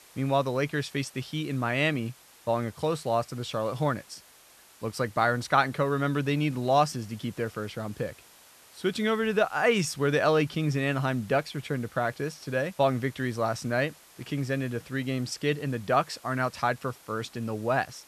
meanwhile the lakers face the heat in miami following a close loss to the charlotte hornets Looks like Byron Scott and Co. remember they need losses to keep their first round pick. Switching over to the ice, where the LA Kings and Anaheim Ducks returned to practice today. Following victories last night, the Kings ended a three game skid, and the Ducks are now tied for first in the West.